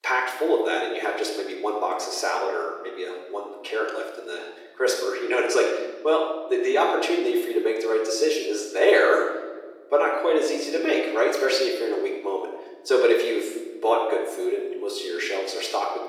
packed full of that and you have just maybe one box of salad or maybe a one carrot left in the crisper, you know, and it's like, well, the, the opportunity for you to make the right decision is there, but not quite as easy to make, right? Especially if you're in a weak moment. So, but if you've bought good food and most of your shelves are stocked with